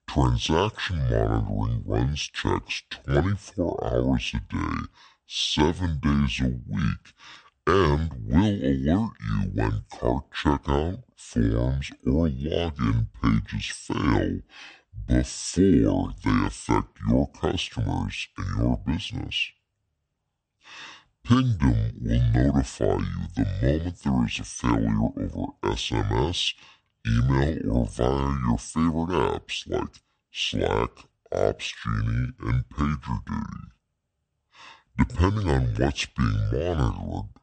transaction monitoring runs checks 24 hours a day, 7 days a week, and will alert you when cart checkout forms or login pages fail before they affect your customers and your business. Pingdom will notify you the moment there is a failure over SMS, email or via your favorite apps like Slack, Opsgenie and PagerDuty. Depending on what's being monitored